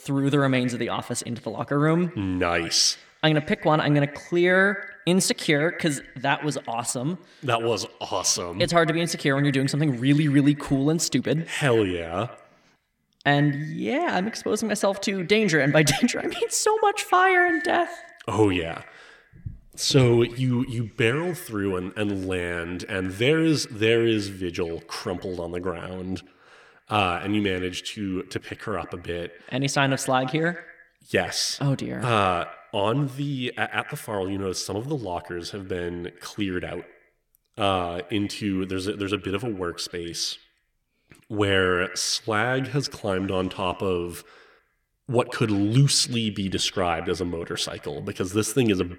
through the remains of the office into the locker room. Nice. I'm going to pick one. I'm going to clear Insecure, because that was awesome. That was awesome. It's hard to be insecure when you're doing something really, really cool and stupid. Hell yeah. And yeah, I'm exposing myself to danger, and by danger I mean so much fire and death. Oh yeah. So you you barrel through and and land, and there is there is vigil crumpled on the ground. Uh, and you manage to to pick her up a bit. Any sign of slag here? Yes. Oh dear. Uh on the at the farl you notice some of the lockers have been cleared out uh, into there's a, there's a bit of a workspace where slag has climbed on top of what could loosely be described as a motorcycle because this thing is a